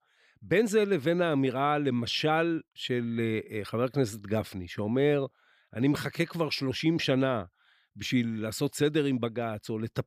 בין זה לבין האמירה, למשל, של uh, חבר הכנסת גפני, שאומר, אני מחכה כבר 30 שנה בשביל לעשות סדר עם בג"ץ, או